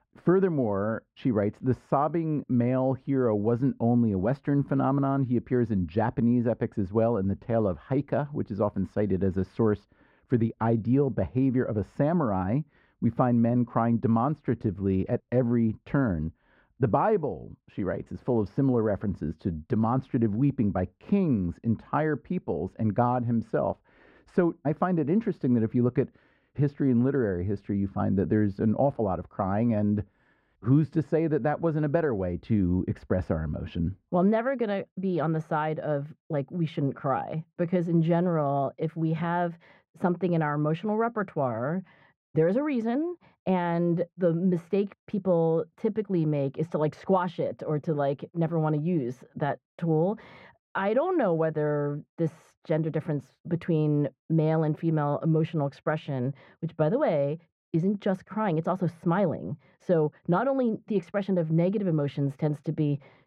Furthermore, she writes, the sobbing male hero wasn't only a Western phenomenon; he appears in Japanese epics as well in the tale of Haika, which is often cited as a source for the ideal behavior of a samurai. We find men crying demonstratively at every turn. The Bible, she writes, is full of similar references to demonstrative weeping by kings, entire peoples, and God himself. So I find it interesting that if you look at history and literary history, you find that there's an awful lot of crying. And who's to say that that wasn't a better way to express our emotion? Well, I'm never going to be on the side of like we shouldn't cry because, in general, if we have something in our emotional repertoire, there's a reason and the mistake people typically make is to like squash it or to like never want to use that tool. I don't know whether this gender difference between male and female emotional expression, which by the way isn't just crying, it's also smiling. So not only the expression of negative emotions tends to be